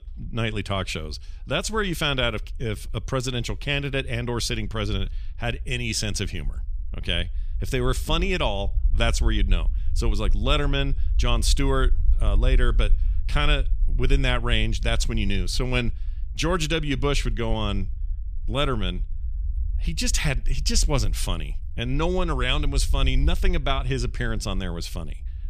nightly talk shows that's where you found out if, if a presidential candidate and or sitting president had any sense of humor okay if they were funny mm. at all that's where you'd know so it was like letterman john stewart uh, later but kind of within that range that's when you knew so when george w bush would go on letterman he just had he just wasn't funny, and no one around him was funny. Nothing about his appearance on there was funny